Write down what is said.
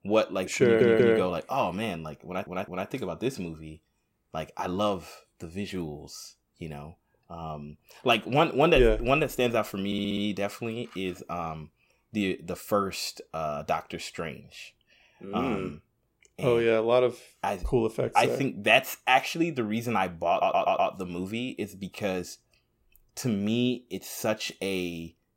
what like sure. did you go like oh man like when i think about this movie like i love the visuals you know um, like one, one, that, yeah. one, that stands out for me definitely is um, the the first uh, Doctor Strange. Mm. Um, oh yeah, a lot of I, cool effects. I there. think that's actually the reason I bought the movie is because to me it's such a